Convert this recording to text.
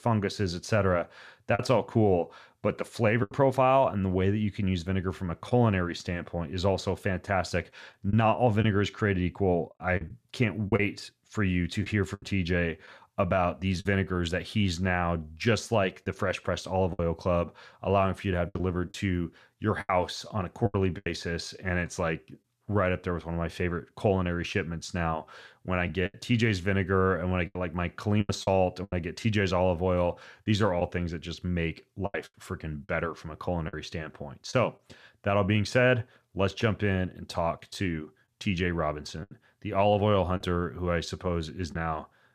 funguses etc that's all cool but the flavor profile and the way that you can use vinegar from a culinary standpoint is also fantastic not all vinegar is created equal i can't wait for you to hear from tj about these vinegars that he's now just like the fresh pressed olive oil club, allowing for you to have delivered to your house on a quarterly basis. And it's like right up there with one of my favorite culinary shipments now. When I get TJ's vinegar and when I get like my Kalima salt and when I get TJ's olive oil, these are all things that just make life freaking better from a culinary standpoint. So, that all being said, let's jump in and talk to TJ Robinson, the olive oil hunter, who I suppose is now